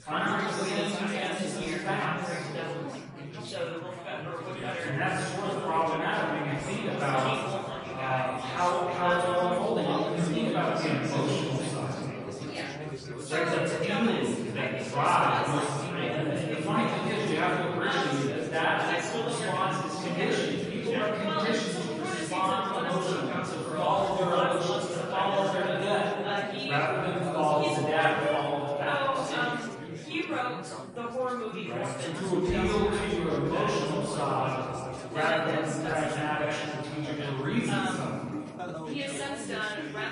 are not the same things as facts. And that's sort of problematic when you think about uh, how, how it's all unfolding. And when you think about the emotional side, right the feelings that drive most people and the, and the funny thing is you have to appreciate that that response is conditioned people are conditioned to respond emotionally to follow their emotions to follow their gut rather than follow the data follow the facts right to appeal to your emotional side rather than the pragmatic strategic or reason side